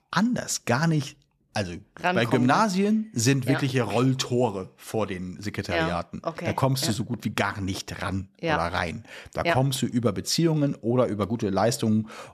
anders gar nicht. Also, bei kommen. Gymnasien sind ja. wirkliche Rolltore vor den Sekretariaten. Ja. Okay. Da kommst du ja. so gut wie gar nicht ran ja. oder rein. Da ja. kommst du über Beziehungen oder über gute Leistungen